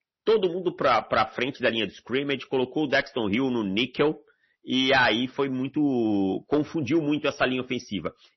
todo mundo para pra frente da linha do scrimmage, colocou o Dexton Hill no nickel e aí foi muito. confundiu muito essa linha ofensiva.